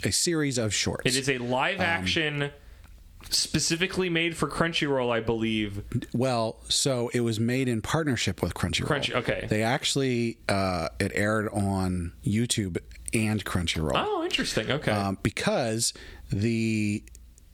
a series of shorts it is a live action um, specifically made for crunchyroll i believe well so it was made in partnership with crunchyroll Crunchy, okay they actually uh, it aired on youtube and Crunchyroll. Oh, interesting. Okay. Um, because the